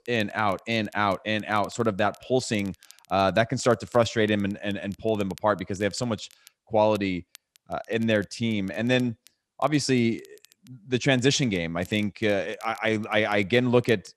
in out in out in out sort of that pulsing uh, that can start to frustrate them and, and and pull them apart because they have so much quality uh, in their team and then obviously the transition game i think uh, i i i again look at uh,